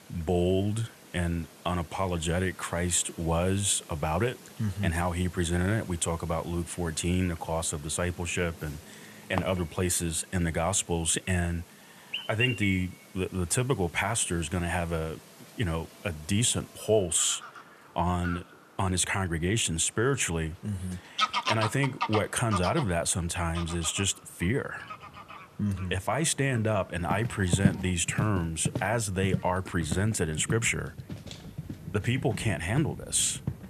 bold and unapologetic Christ was about it mm-hmm. and how he presented it. We talk about Luke 14, the cost of discipleship and and other places in the gospels and I think the, the the typical pastor is going to have a you know a decent pulse on on his congregation spiritually. Mm-hmm. And I think what comes out of that sometimes is just fear. Mm-hmm. If I stand up and I present these terms as they are presented in scripture, the people can't handle this.